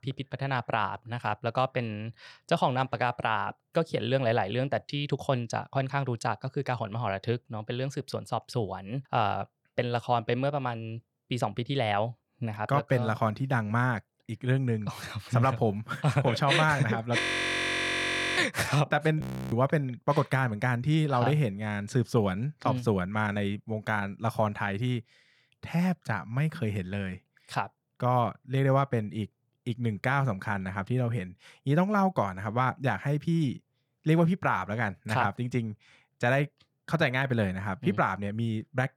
พิพิธพัฒนาปราบนะครับแล้วก็เป็นเจ้าของนาำประการปราบก็เขียนเรื่องหลายๆเรื่องแต่ที่ทุกคนจะค่อนข้างรู้จักก็คือการหนมหอระทึกเนาะเป็นเรื่องสืบสวนสอบสวนเอ่อเป็นละครไปเมื่อประมาณปีสองปีที่แล้วนะครับก็เป็นละครที่ดังมากอีกเรื่องหนึ่งสําหรับผมผมชอบมากนะครับแล้วแต่เป็นือว่าเป็นปรากฏการณ์เหมือนกันที่เรารได้เห็นงานสืบสวนสอ,อบสวนมาในวงการละครไทยที่แทบจะไม่เคยเห็นเลยครับก็เ,เรียกได้ว่าเป็นอีกอีกหนึ่งก้าวสำคัญนะครับที่เราเห็นนี้ต้องเล่าก่อนนะครับว่าอยากให้พี่เรียกว่าพี่ปราบแล้วกันนะคร,ครับจริงๆจะได้เข้าใจง่ายไปเลยนะครับพี่ปราบเนี่ยมีแบล็ก